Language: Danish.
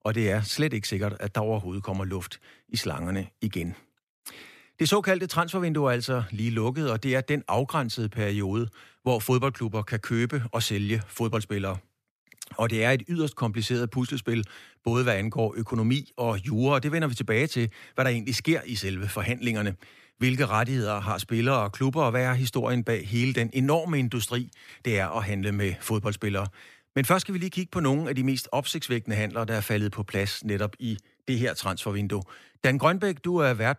og det er slet ikke sikkert, at der overhovedet kommer luft i slangerne igen. Det såkaldte transfervindue er altså lige lukket, og det er den afgrænsede periode, hvor fodboldklubber kan købe og sælge fodboldspillere. Og det er et yderst kompliceret puslespil, både hvad angår økonomi og jure. Og det vender vi tilbage til, hvad der egentlig sker i selve forhandlingerne. Hvilke rettigheder har spillere og klubber, og hvad er historien bag hele den enorme industri, det er at handle med fodboldspillere? Men først skal vi lige kigge på nogle af de mest opsigtsvækkende handler, der er faldet på plads netop i det her transfervindue. Dan Grønbæk, du er vært